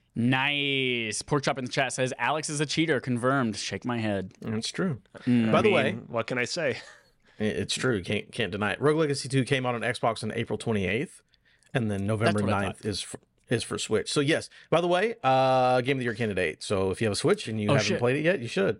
Nice. Porkchop drop in the chat says Alex is a cheater, confirmed. Shake my head. That's true. Mm, By I mean, the way, what can I say? it's true can't can't deny. It. Rogue Legacy 2 came out on Xbox on April 28th and then November 9th is for, is for Switch. So yes. By the way, uh game of the year candidate. So if you have a Switch and you oh, haven't shit. played it yet, you should